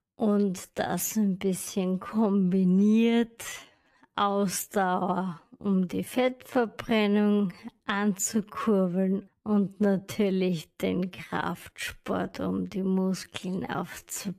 und das ein bisschen kombiniert. Ausdauer, um die Fettverbrennung anzukurbeln. Und natürlich den Kraftsport, um die Muskeln